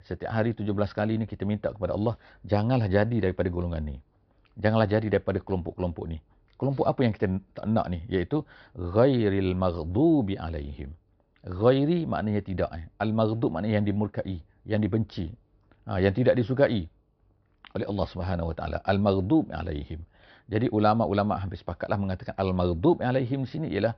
setiap hari 17 kali ni kita minta kepada Allah, janganlah jadi daripada golongan ni. Janganlah jadi daripada kelompok-kelompok ni. Kelompok apa yang kita tak nak ni? Yaitu ghairil maghdubi alaihim. Ghairi maknanya tidak eh. Al-maghdub maknanya yang dimurkai, yang dibenci. Ha, yang tidak disukai oleh Allah Subhanahu wa taala. Al-maghdub alaihim jadi ulama-ulama habis sepakatlah mengatakan al-maghdub 'alaihim sini ialah